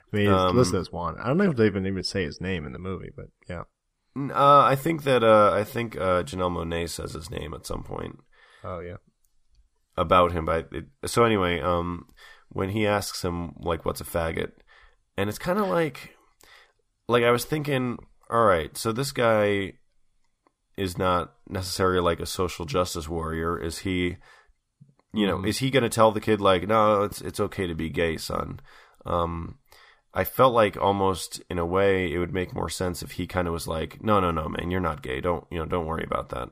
mean, um, listen, Juan. I don't know if they even they say his name in the movie, but yeah. Uh, I think that... Uh, I think uh, Janelle Monet says his name at some point. Oh, yeah. About him, but... It, so anyway, um, when he asks him, like, what's a faggot? And it's kind of like... Like, I was thinking... All right, so this guy is not necessarily like a social justice warrior, is he? You mm-hmm. know, is he going to tell the kid like, "No, it's it's okay to be gay, son"? Um, I felt like almost in a way, it would make more sense if he kind of was like, "No, no, no, man, you're not gay. Don't you know? Don't worry about that."